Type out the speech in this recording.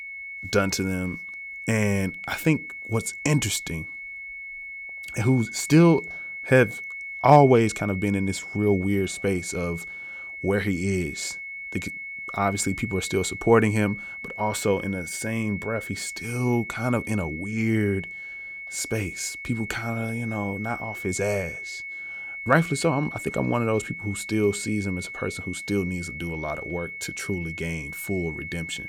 done to them. And I think what's interesting. Who still have always kind of been in this real weird space of where he is. The, obviously, people are still supporting him, but also in the same breath, he's still kind of in a weird space. People kind of, you know, not off his ass. Rightfully so. I'm, I think I'm one of those people who still sees him as a person who still needs to do a lot of work to truly gain full